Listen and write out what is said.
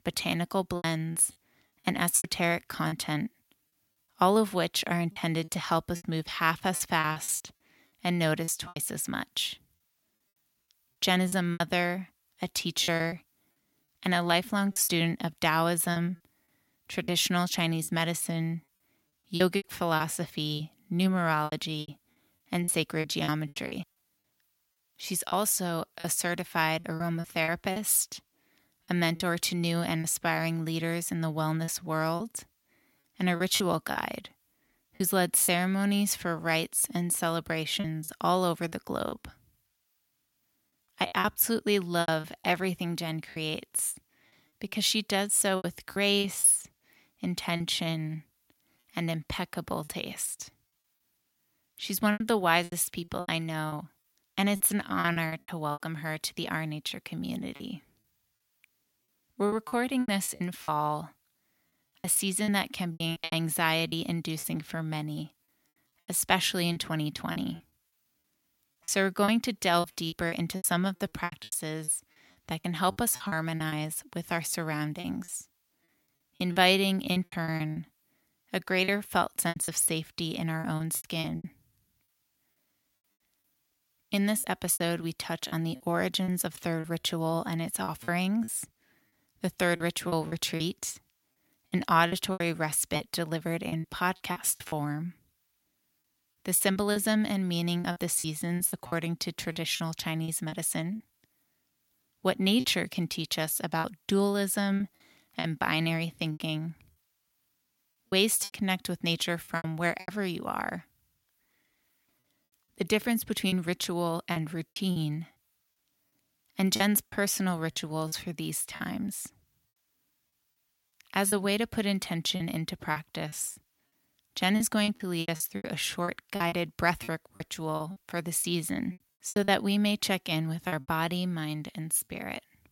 botanical blends, and esoteric content, all of which are intended to help us move half as fast and notice twice as much. Jen is a mother, a teacher, and a lifelong student of Taoism, traditional Chinese medicine, yogic philosophy, numerology. And sacred geometry. She's also a certified aromatherapist, a mentor to new and aspiring leaders in the wellness world, and a ritual guide who's led ceremonies for rites and celebrations all over the globe. I absolutely love everything Jen creates because she does so with grace, intention, and impeccable taste. She's one of the wisest people I know, and it's an honor to welcome her to the Our Nature community. We're recording this in fall, a season that can be anxiety inducing for many, especially in 2020. So, we're going to delve deeper into some of the practices that can help us harmonize with our surroundings, inviting, in turn, a greater felt sense of safety in our own skin in this episode we touch on the origins of third ritual and its offerings the third ritual retreat an auditory respite delivered in podcast form the symbolism and meaning of the seasons according to traditional chinese medicine what nature can teach us about dualism and binary thinking ways to connect with nature from wherever you are the difference between ritual and routine, and Jen's personal rituals for these times. As a way to put intention into practice, Jen is going to lead us through a short guided breathwork ritual for the season so that we may check in with our body, mind, and spirit.